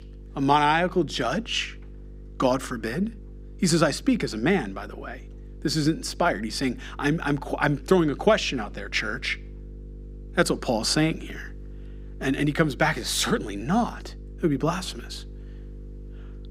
a maniacal judge god forbid he says i speak as a man by the way this isn't inspired he's saying i'm i'm, I'm throwing a question out there church that's what paul's saying here and, and he comes back, it's certainly not. It would be blasphemous.